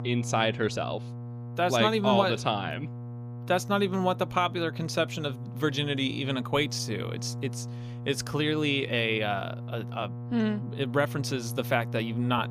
inside herself. That's like, not even all what... the time. That's not even what the popular conception of virginity even equates to. It's it's it's clearly a, uh, a, a hmm. it references the fact that you've not